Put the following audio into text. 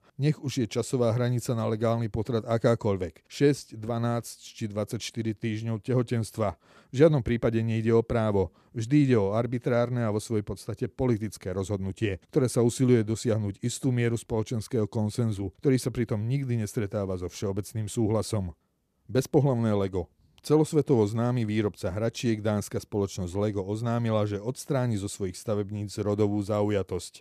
Nech už je časová hranica na legálny potrad akákoľvek. 6, 12 či 24 týždňov tehotenstva. V žiadnom prípade nejde o právo. Vždy ide o arbitrárne a vo svojej podstate politické rozhodnutie, ktoré sa usiluje dosiahnuť istú mieru spoločenského konsenzu, ktorý sa pritom nikdy nestretáva so všeobecným súhlasom. Bezpohľavné lego. Celosvetovo známy výrobca hračiek dánska spoločnosť Lego oznámila, že odstráni zo svojich stavebníc rodovú zaujatosť.